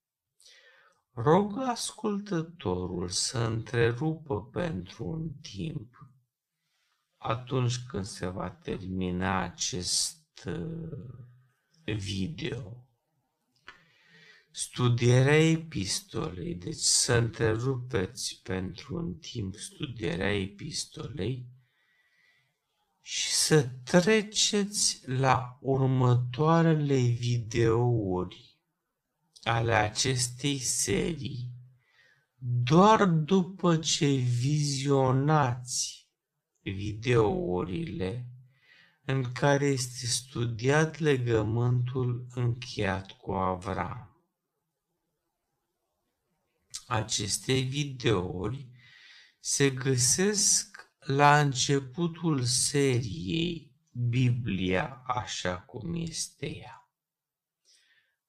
Rog ascultătorul să întrerupă pentru un timp atunci când se va termina acest video. Studierea epistolei. Deci să întrerupeți pentru un timp studierea epistolei și să treceți la următoarele videouri ale acestei serii, doar după ce vizionați videourile în care este studiat legământul încheiat cu Avram. Aceste videouri se găsesc la începutul seriei Biblia așa cum este ea.